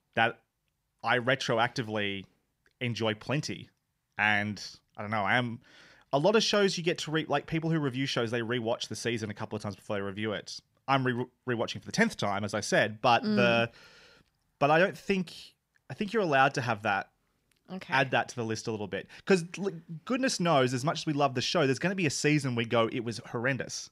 mm. that I retroactively enjoy plenty. And I don't know, I am, a lot of shows you get to re like people who review shows, they rewatch the season a couple of times before they review it. I'm re- rewatching for the 10th time, as I said, but, mm. the, but I don't think, I think you're allowed to have that, okay. add that to the list a little bit. Because goodness knows, as much as we love the show, there's going to be a season we go, it was horrendous.